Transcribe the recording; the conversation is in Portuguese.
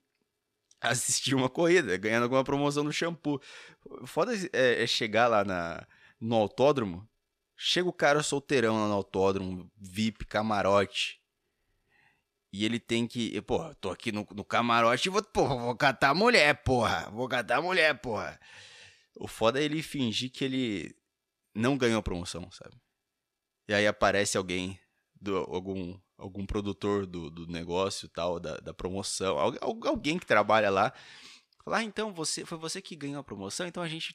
assistir uma corrida, ganhando alguma promoção do shampoo. foda foda é chegar lá na, no autódromo, chega o cara solteirão lá no autódromo, VIP, camarote, e ele tem que. Porra, tô aqui no, no camarote e vou. Porra, vou catar a mulher, porra. Vou catar a mulher, porra. O foda é ele fingir que ele não ganhou a promoção, sabe? E aí aparece alguém. do algum, algum produtor do, do negócio e tal, da, da promoção. Alguém que trabalha lá. Falar, ah, então você, foi você que ganhou a promoção. Então a gente